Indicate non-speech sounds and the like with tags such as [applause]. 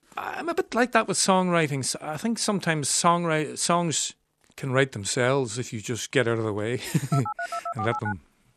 I'm a bit like that with songwriting. I think sometimes songwri- songs can write themselves if you just get out of the way [laughs] and let them